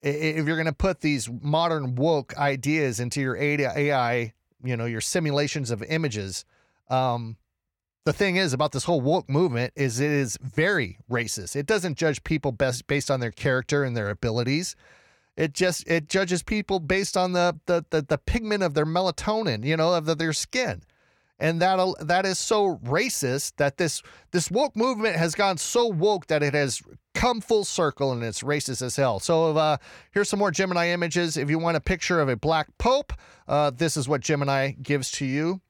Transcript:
if you're going to put these modern woke ideas into your AI, you know, your simulations of images, um, the thing is about this whole woke movement is it is very racist. It doesn't judge people best based on their character and their abilities. It just it judges people based on the the the, the pigment of their melatonin, you know, of the, their skin. And that will that is so racist that this this woke movement has gone so woke that it has come full circle and it's racist as hell. So uh here's some more Gemini images. If you want a picture of a black pope, uh this is what Gemini gives to you.